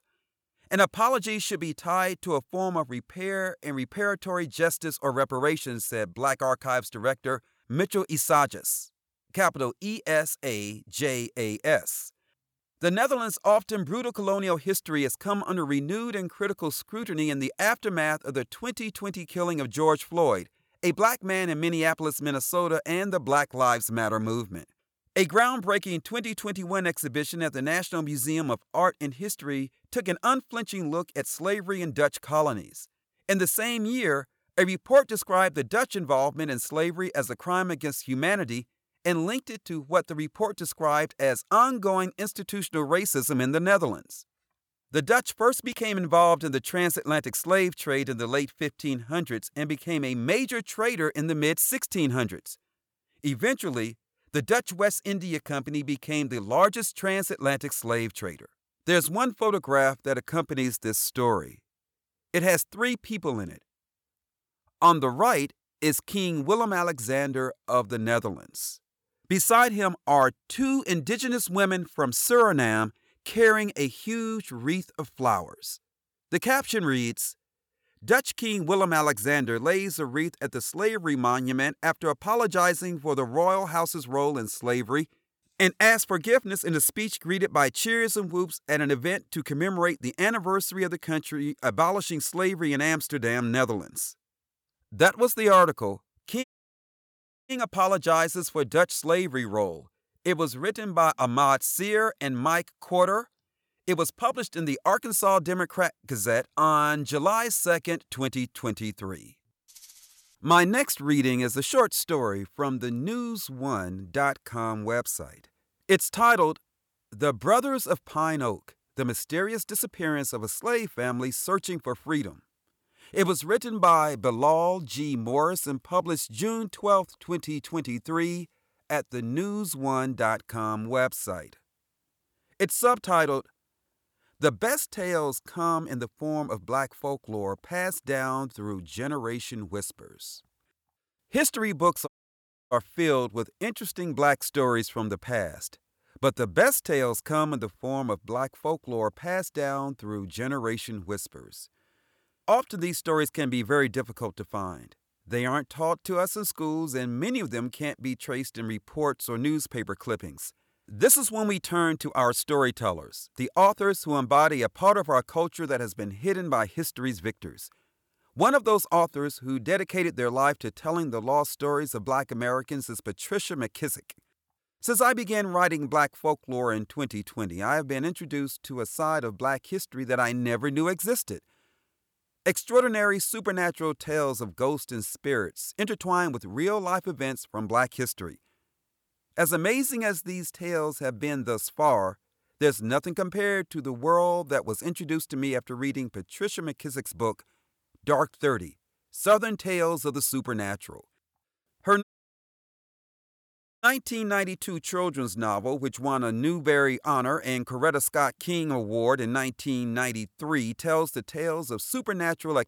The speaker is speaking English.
An apology should be tied to a form of repair and reparatory justice or reparation, said Black Archives director Mitchell Isajas, Capital ESAJAS. The Netherlands often brutal colonial history has come under renewed and critical scrutiny in the aftermath of the 2020 killing of George Floyd. A black man in Minneapolis, Minnesota, and the Black Lives Matter movement. A groundbreaking 2021 exhibition at the National Museum of Art and History took an unflinching look at slavery in Dutch colonies. In the same year, a report described the Dutch involvement in slavery as a crime against humanity and linked it to what the report described as ongoing institutional racism in the Netherlands. The Dutch first became involved in the transatlantic slave trade in the late 1500s and became a major trader in the mid 1600s. Eventually, the Dutch West India Company became the largest transatlantic slave trader. There's one photograph that accompanies this story. It has three people in it. On the right is King Willem Alexander of the Netherlands. Beside him are two indigenous women from Suriname carrying a huge wreath of flowers the caption reads dutch king willem alexander lays a wreath at the slavery monument after apologizing for the royal house's role in slavery and asks forgiveness in a speech greeted by cheers and whoops at an event to commemorate the anniversary of the country abolishing slavery in amsterdam netherlands. that was the article king apologizes for dutch slavery role it was written by ahmad seer and mike quarter. It was published in the Arkansas Democrat Gazette on July 2nd, 2023. My next reading is a short story from the news1.com website. It's titled The Brothers of Pine Oak: The Mysterious Disappearance of a Slave Family Searching for Freedom. It was written by Bilal G. Morris and published June 12, 2023 at the NewsOne.com website. It's subtitled the best tales come in the form of black folklore passed down through generation whispers. History books are filled with interesting black stories from the past, but the best tales come in the form of black folklore passed down through generation whispers. Often, these stories can be very difficult to find. They aren't taught to us in schools, and many of them can't be traced in reports or newspaper clippings. This is when we turn to our storytellers, the authors who embody a part of our culture that has been hidden by history's victors. One of those authors who dedicated their life to telling the lost stories of Black Americans is Patricia McKissick. Since I began writing Black folklore in 2020, I have been introduced to a side of Black history that I never knew existed. Extraordinary supernatural tales of ghosts and spirits intertwined with real-life events from Black history. As amazing as these tales have been thus far, there's nothing compared to the world that was introduced to me after reading Patricia McKissick's book, Dark Thirty Southern Tales of the Supernatural. Her 1992 children's novel, which won a Newberry Honor and Coretta Scott King Award in 1993, tells the tales of supernatural